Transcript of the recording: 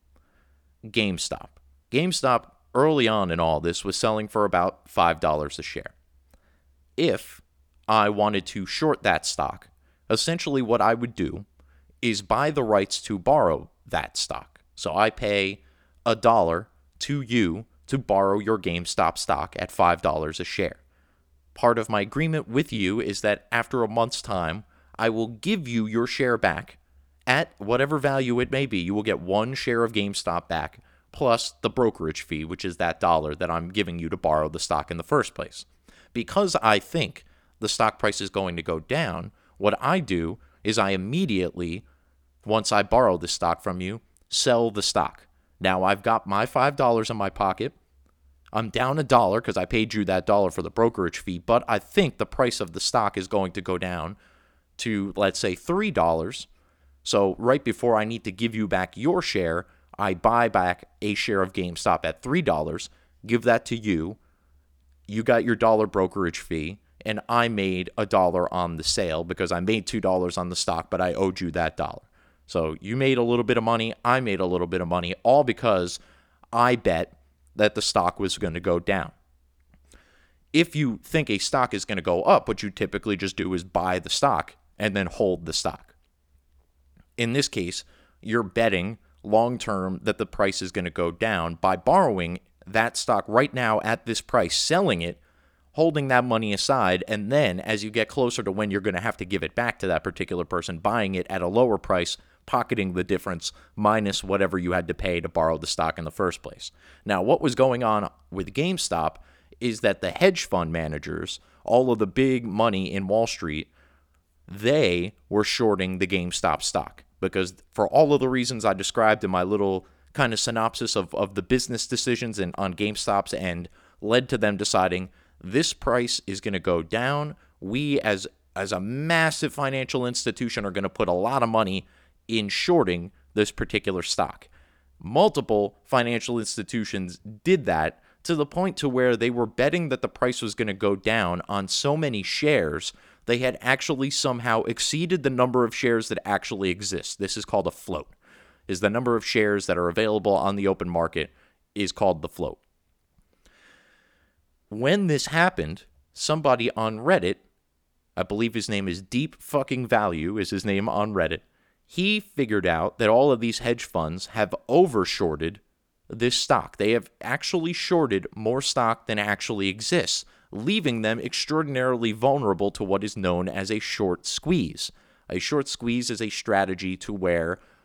GameStop. GameStop, early on in all this, was selling for about $5 a share. If I wanted to short that stock, essentially what I would do is buy the rights to borrow that stock. So, I pay a dollar to you to borrow your GameStop stock at $5 a share. Part of my agreement with you is that after a month's time, I will give you your share back at whatever value it may be. You will get one share of GameStop back plus the brokerage fee, which is that dollar that I'm giving you to borrow the stock in the first place. Because I think the stock price is going to go down, what I do is I immediately, once I borrow this stock from you, Sell the stock. Now I've got my $5 in my pocket. I'm down a dollar because I paid you that dollar for the brokerage fee, but I think the price of the stock is going to go down to, let's say, $3. So, right before I need to give you back your share, I buy back a share of GameStop at $3, give that to you. You got your dollar brokerage fee, and I made a dollar on the sale because I made $2 on the stock, but I owed you that dollar. So, you made a little bit of money, I made a little bit of money, all because I bet that the stock was going to go down. If you think a stock is going to go up, what you typically just do is buy the stock and then hold the stock. In this case, you're betting long term that the price is going to go down by borrowing that stock right now at this price, selling it, holding that money aside, and then as you get closer to when you're going to have to give it back to that particular person, buying it at a lower price pocketing the difference minus whatever you had to pay to borrow the stock in the first place. Now, what was going on with GameStop is that the hedge fund managers, all of the big money in Wall Street, they were shorting the GameStop stock because for all of the reasons I described in my little kind of synopsis of of the business decisions and on GameStop's end led to them deciding this price is going to go down, we as as a massive financial institution are going to put a lot of money in shorting this particular stock multiple financial institutions did that to the point to where they were betting that the price was going to go down on so many shares they had actually somehow exceeded the number of shares that actually exist this is called a float. is the number of shares that are available on the open market is called the float when this happened somebody on reddit i believe his name is deep fucking value is his name on reddit. He figured out that all of these hedge funds have overshorted this stock. They have actually shorted more stock than actually exists, leaving them extraordinarily vulnerable to what is known as a short squeeze. A short squeeze is a strategy to where